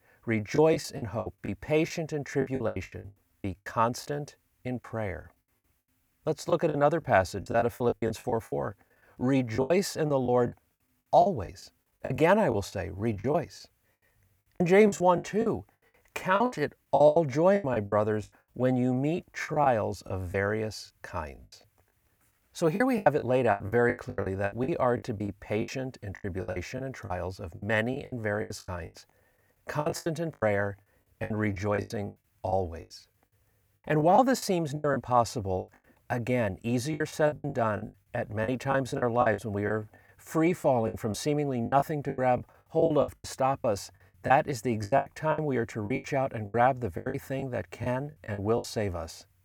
Rejoice in hope. Be patient in tribulation. Be constant in prayer. Let's look at another passage, that of Philippians 4:4. 4, 4. Rejoice in the Lord always. Again, I will say, rejoice. And James 1:2, count it all joy, my brothers, when you meet trials of various kinds. So here we have it laid out very clearly that we are to be patient in tribulation and trials of many and various kinds. Constant in prayer and rejoicing always. And while this seems near impossible, again, easier said than done at many times in our lives when we are free falling from seemingly nothing to grab hold of to stop us, that is the exact time we are to reach out and grab the very thing that can and will save us,